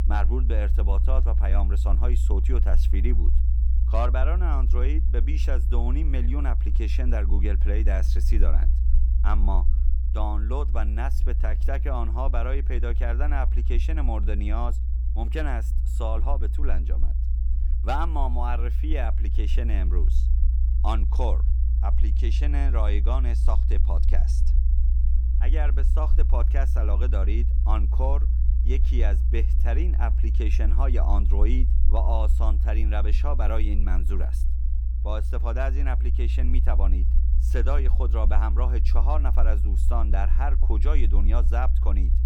مربوط به ارتباطات و پیام رسانهای صوتی و تصویری بود. کاربران اندروید به بیش از 2.5 میلیون اپلیکیشن در گوگل پلی دسترسی دارند. اما دانلود و نصب تک تک آنها برای پیدا کردن اپلیکیشن مورد نیاز ممکن است سالها به طول انجامد. و اما معرفی اپلیکیشن امروز آنکور اپلیکیشن رایگان ساخت پادکست اگر به ساخت پادکست علاقه دارید آنکور یکی از بهترین اپلیکیشن های اندروید و آسان ترین روش ها برای این منظور است با استفاده از این اپلیکیشن می توانید صدای خود را به همراه چهار نفر از دوستان در هر کجای دنیا ضبط کنید